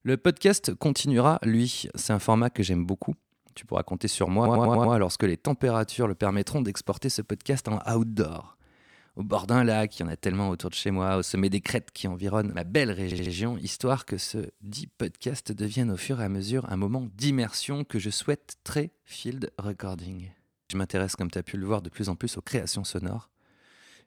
Le podcast continuera, lui. C'est un format que j'aime beaucoup. Tu pourras compter sur moi lorsque les températures le permettront d'exporter ce podcast en outdoor. Au bord d'un lac, il y en a tellement autour de chez moi, au sommet des crêtes qui environnent ma belle région, histoire que ce dit podcast devienne au fur et à mesure un moment d'immersion que je souhaite très field recording. Je m'intéresse, comme tu as pu le voir, de plus en plus aux créations sonores.